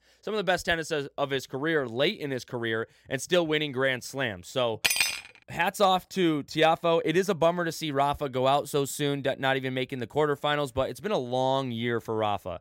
some of the best tennis of his career late in his career and still winning Grand Slam. So Hats off to Tiafo. It is a bummer to see Rafa go out so soon, not even making the quarterfinals, but it's been a long year for Rafa.